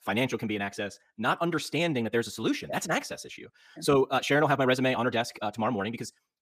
financial can be an access. Not understanding that there's a solution—that's an access issue. Okay. So uh, Sharon will have my resume on her desk uh, tomorrow morning because